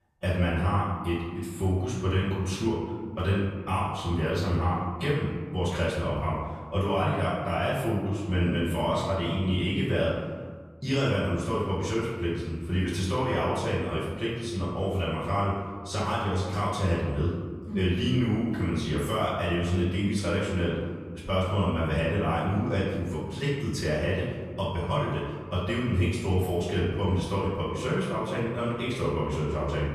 at man har et, et fokus på den kultur og den arv, som vi alle sammen har, gennem vores kristne ophav. Og du er ret i, der er et fokus, men, men for os har det egentlig ikke været... Irrelevant om det står i public service-forpligtelsen, fordi hvis det står i aftalen og i forpligtelsen overfor Danmarks radio, så har de også krav til at have det med. Mm. Øh, lige nu kan man sige, og før er det jo sådan et delvis redaktionelt spørgsmål, om man vil have det eller ej. Nu er de jo forpligtet til at have det og beholde det, og det er jo den helt store forskel på, om det står i public service-aftalen eller om det ikke står i public service-aftalen.